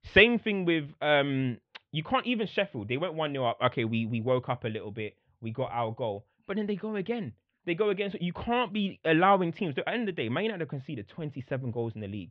same thing with. Um, you can't even Sheffield. They went one 0 up. Okay, we we woke up a little bit. We got our goal, but then they go again. They go again. So You can't be allowing teams. So at the end of the day, Man United conceded twenty seven goals in the